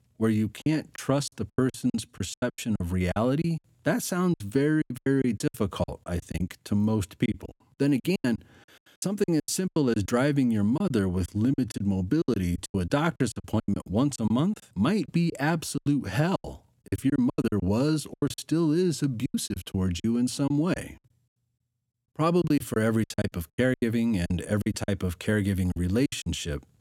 where you can't trust the person's perception of reality, that sounds very, very difficult, I think, to most people. Then again, something as simple as driving your mother with limited mobility to a doctor's appointment once a month might be absolute hell if your mother was or still is abusive towards you in some way. Probably for every type of caregiving and every type of caregiving relationship,